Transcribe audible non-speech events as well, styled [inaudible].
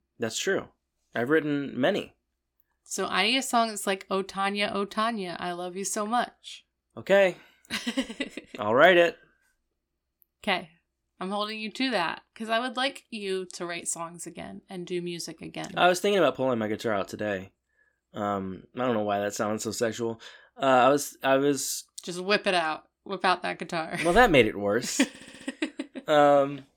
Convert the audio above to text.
That's true. I've written many. So I need a song that's like "Oh Tanya, Oh Tanya, I love you so much." Okay, [laughs] I'll write it. Okay, I'm holding you to that because I would like you to write songs again and do music again. I was thinking about pulling my guitar out today. Um, I don't know why that sounds so sexual. Uh, I was, I was just whip it out, whip out that guitar. Well, that made it worse. [laughs] um